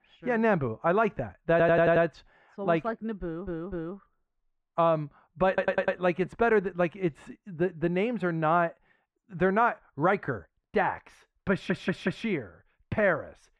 Yeah, Nambu. I like that. That's so, like, like, Naboo. Um, but like, it's better that, like, it's the, the names are not, they're not Riker. Dax, Bashir, Paris,